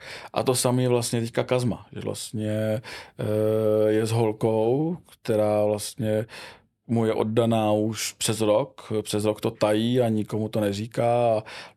A to samý je vlastně teďka Kazma, že vlastně je s holkou, která vlastně mu je oddaná už přes rok. Přes rok to tají a nikomu to neříká. A